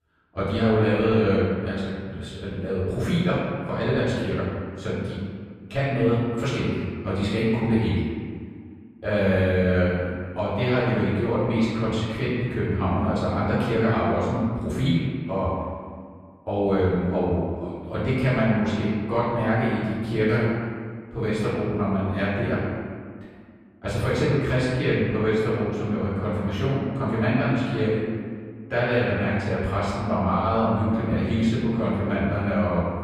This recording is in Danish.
og de har jo lavet, øh, altså, lavet profiler for alle deres kirker, så de kan noget forskelligt, og de skal ikke kunne det hele. Øh... Og det har de vel gjort mest konsekvent i København. Altså andre kirker har jo også en profil, og, og, øhm, og, og, og det kan man måske godt mærke i de kirker på Vesterbro, når man er der. Altså for eksempel Kristkirken på Vesterbro, som jo er konfirmation, konfirmanternes kirke, der lagde jeg da mærke til, at præsten var meget omhyggelig med at hilse på konfirmanderne og